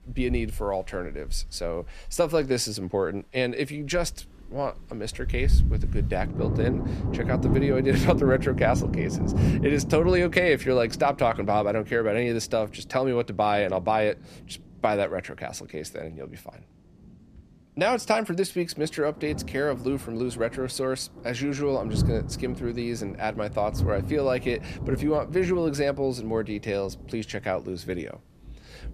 be a need for alternatives. So, stuff like this is important. And if you just want a Mr. Case with a good DAC built in, check out the video I did about the Retro Castle cases. It is totally okay if you're like, stop talking, Bob. I don't care about any of this stuff. Just tell me what to buy, and I'll buy it. Just buy that Retro Castle case, then, and you'll be fine. Now it's time for this week's Mr. Update's Care of Lou from Lou's Retro Source. As usual, I'm just going to skim through these and add my thoughts where I feel like it, but if you want visual examples and more details, please check out Lou's video.